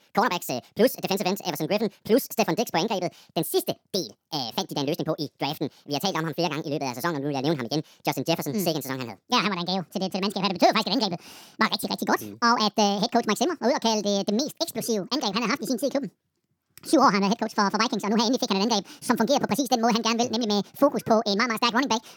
Cornerbacks øh, plus defensive end, Everson Griffin plus Stefan Dix på angrebet. Den sidste del. Uh, fandt de da en løsning på i draften? Vi har talt om ham flere gange i løbet af sæsonen, og nu vil jeg nævne ham igen. Justin Jefferson, mm. sikkert en sæson han havde. Ja, han var da en gave til det, til det mandskab. Her. Det betød jo faktisk, at angrebet var rigtig, rigtig godt. Mm. Og at uh, head coach Mike Zimmer var ude og kalde det det mest eksplosive angreb, han havde haft i sin tid i klubben. Syv år har han været head coach for, for Vikings, og nu her endelig fik han et angreb, som fungerer på præcis den måde, han gerne vil, nemlig med fokus på en meget, meget stærk running back,